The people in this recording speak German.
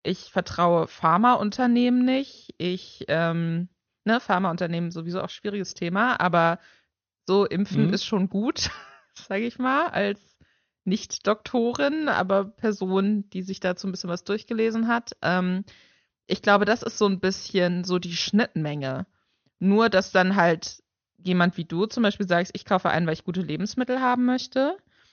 ich vertraue Pharmaunternehmen nicht, ich ähm, ne, Pharmaunternehmen sowieso auch schwieriges Thema, aber so Impfen mhm. ist schon gut, sage ich mal, als nicht Doktorin, aber Person, die sich dazu ein bisschen was durchgelesen hat. Ähm, ich glaube, das ist so ein bisschen so die Schnittmenge. Nur, dass dann halt jemand wie du zum Beispiel sagst, ich kaufe einen, weil ich gute Lebensmittel haben möchte.